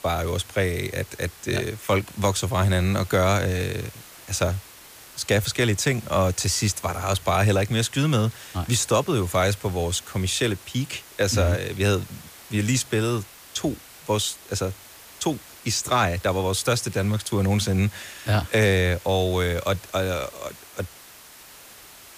bare jo også præg af, at, at ja. øh, folk vokser fra hinanden og gør, øh, altså... Skal forskellige ting, og til sidst var der også bare heller ikke mere at skyde med. Nej. Vi stoppede jo faktisk på vores kommersielle peak. Altså, mm. vi, havde, vi havde lige spillet to vores altså, to i streg, der var vores største Danmarkstur nogensinde. Ja. Æ, og og, og, og, og